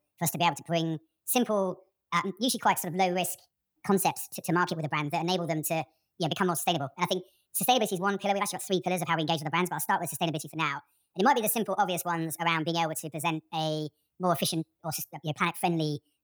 for us to be able to bring simple, um, usually quite sort of low risk concepts to, to market with a brand that enable them to you know, become more sustainable. And I think sustainability is one pillar. We've actually got three pillars of how we engage with the brands, but I'll start with sustainability for now. And it might be the simple, obvious ones around being able to present a more efficient or you know, planet friendly uh,